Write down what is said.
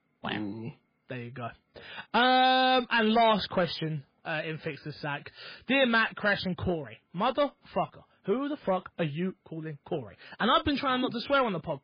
There you go. Um, and last question uh in fixer sack. Dear Matt Crash and Corey. Motherfucker, who the fuck are you calling Corey? And I've been trying not to swear on the